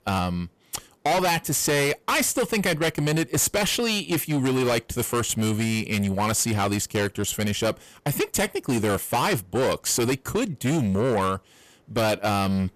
um, all that to say, I still think I'd recommend it, especially if you really liked the first movie and you want to see how these characters finish up. I think technically there are five books, so they could do more. But um,